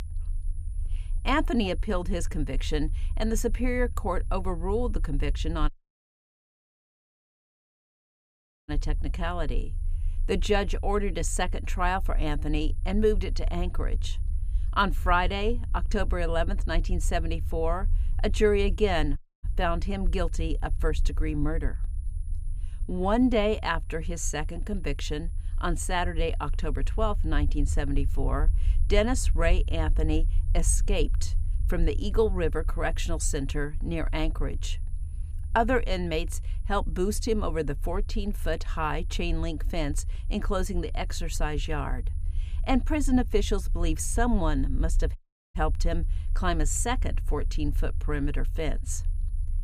Anthony appealed his conviction, and the Superior Court overruled the conviction on a technicality. The judge ordered a second trial for Anthony and moved it to Anchorage. On Friday, October 11, 1974, a jury again found him guilty of first degree murder. One day after his second conviction, on Saturday, October 12, 1974, Dennis Ray Anthony escaped from the Eagle River Correctional Center near Anchorage. Other inmates helped boost him over the 14 foot high chain link fence enclosing the exercise yard. And prison officials believe someone must have helped him climb a second 14-foot perimeter fence.